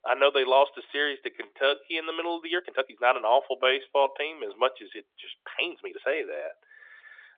I know they lost a series to Kentucky in the middle of the year. Kentucky's not an awful baseball team as much as it just pains me to say that